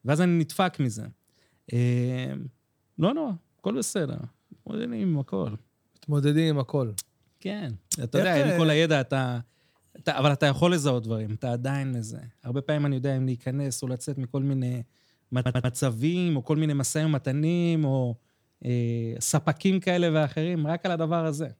ואז אני נדפק מזה. אה, לא נורא, לא, הכל לא, בסדר. מתמודדים עם הכל. מתמודדים עם הכל. כן. אתה יודע, עם כל הידע, אתה... אתה, אבל אתה יכול לזהות דברים, אתה עדיין לזה. הרבה פעמים אני יודע אם להיכנס או לצאת מכל מיני מצבים, או כל מיני משאים ומתנים, או אה, ספקים כאלה ואחרים, רק על הדבר הזה.